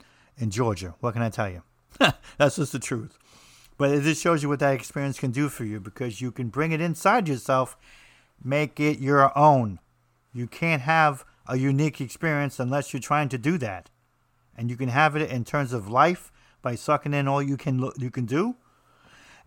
in Georgia. What can I tell you? That's just the truth. But it just shows you what that experience can do for you because you can bring it inside yourself, make it your own. You can't have a unique experience unless you're trying to do that and you can have it in terms of life by sucking in all you can lo- you can do